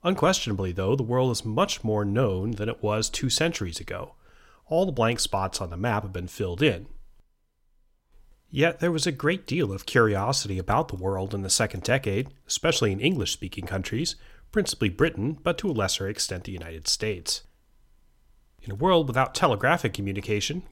Unquestionably, though, the world is much more known than it was two centuries ago. All the blank spots on the map have been filled in. yet there was a great deal of curiosity about the world in the second decade, especially in English speaking countries, principally Britain, but to a lesser extent the United States, in a world without telegraphic communication,